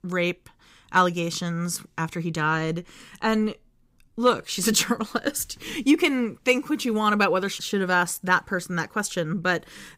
rape allegations after he died and Look, she's a journalist. You can think what you want about whether she should have asked that person that question, but